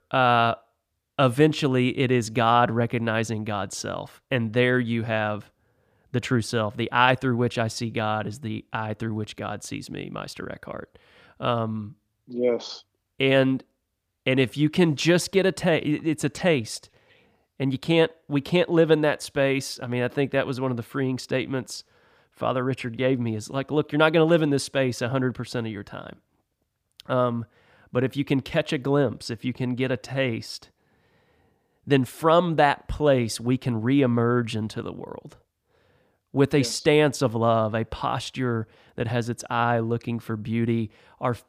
eventually it is God recognizing God's self, and there you have the true self the eye through which i see god is the eye through which god sees me meister eckhart um, yes and, and if you can just get a taste it's a taste and you can't we can't live in that space i mean i think that was one of the freeing statements father richard gave me is like look you're not going to live in this space 100% of your time um, but if you can catch a glimpse if you can get a taste then from that place we can reemerge into the world with a yes. stance of love, a posture that has its eye looking for beauty, our